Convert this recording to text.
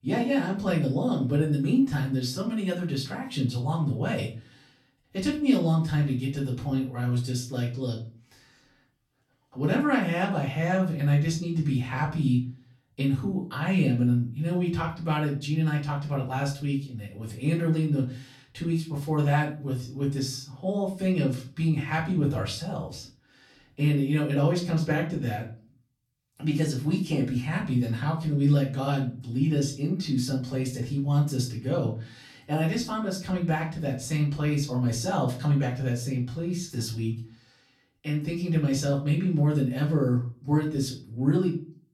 yeah yeah i'm playing along but in the meantime there's so many other distractions along the way it took me a long time to get to the point where i was just like look whatever i have i have and i just need to be happy and who I am. And, you know, we talked about it, Gene and I talked about it last week and with Anderline the two weeks before that, with with this whole thing of being happy with ourselves. And, you know, it always comes back to that. Because if we can't be happy, then how can we let God lead us into some place that He wants us to go? And I just found us coming back to that same place, or myself coming back to that same place this week and thinking to myself, maybe more than ever, we're at this really